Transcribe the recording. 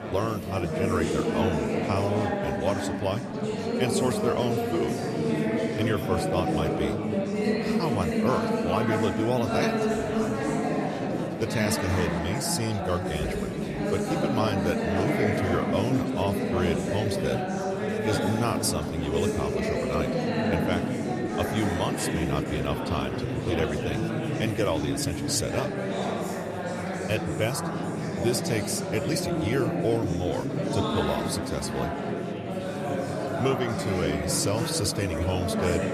Learned how to generate their own power and water supply and source their own food, then your first thought might be, How on earth will I be able to do all of that? The task ahead may seem gargantuan, but keep in mind that moving to your own off grid homestead is not something you will accomplish overnight. In fact, a few months may not be enough time to complete everything and get all the essentials set up. At best, this takes at least a year or more to pull off successfully. Moving to a self sustaining homestead